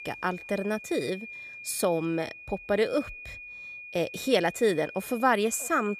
alternativ som poppade upp Eh, hela tiden. Och för varje